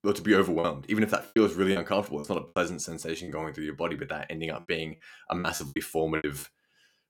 or to be overwhelmed, even if that feels really uncomfortable, it's not a pleasant sensation going through your body, but that ending up being a massively formative,